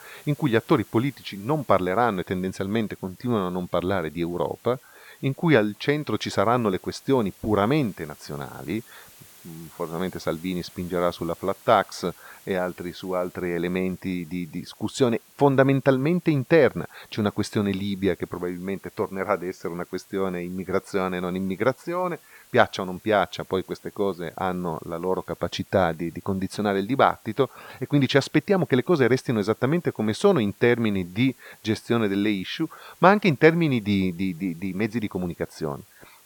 in cui gli attori politici non parleranno e tendenzialmente continuano a non parlare di Europa in cui al centro ci saranno le questioni puramente nazionali, Forse Salvini spingerà sulla flat tax e altri su altri elementi di discussione fondamentalmente interna. C'è una questione Libia che probabilmente tornerà ad essere una questione immigrazione e non immigrazione, piaccia o non piaccia, poi queste cose hanno la loro capacità di condizionare il dibattito. E quindi ci aspettiamo che le cose restino esattamente come sono in termini di gestione delle issue, ma anche in termini di, di, di, di mezzi di comunicazione.